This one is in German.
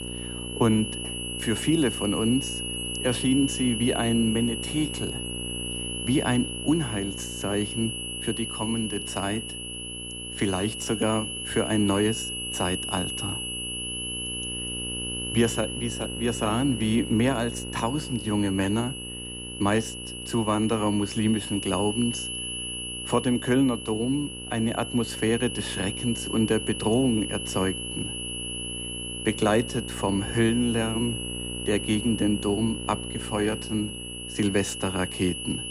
Und für viele von uns Erschienen sie wie ein Menetekel, wie ein Unheilszeichen für die kommende Zeit, vielleicht sogar für ein neues Zeitalter. Wir sahen, wie mehr als tausend junge Männer, meist Zuwanderer muslimischen Glaubens, vor dem Kölner Dom eine Atmosphäre des Schreckens und der Bedrohung erzeugten, begleitet vom Höllenlärm. Der gegen den Dom abgefeuerten Silvesterraketen,